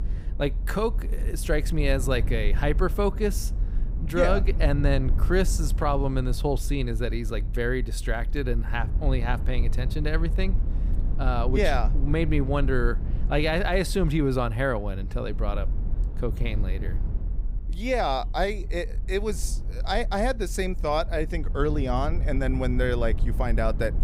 like coke, strikes me as like a hyper focus drug. Yeah. And then Chris's problem in this whole scene is that he's like very distracted and half only half paying attention to everything. Uh, which yeah made me wonder. Like I, I assumed he was on heroin until they brought up cocaine later. Yeah, I it, it was I I had the same thought I think early on and then when they're like you find out that